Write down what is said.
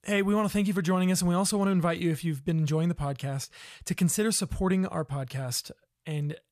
Hey we want to thank you for joining us, and we also want to invite you if you've been enjoying the podcast to consider supporting our podcast and